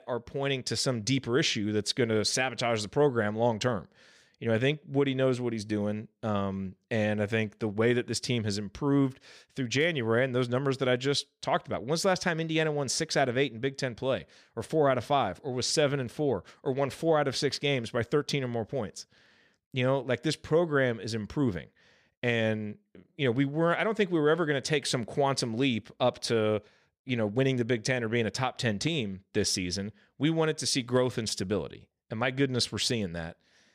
are pointing to some deeper issue that's going to sabotage the program long term. You know, I think Woody knows what he's doing, um, and I think the way that this team has improved through January and those numbers that I just talked about. When's the last time Indiana won six out of eight in Big Ten play, or four out of five, or was seven and four, or won four out of six games by thirteen or more points? You know, like this program is improving. And, you know, we weren't, I don't think we were ever going to take some quantum leap up to, you know, winning the Big Ten or being a top 10 team this season. We wanted to see growth and stability. And my goodness, we're seeing that.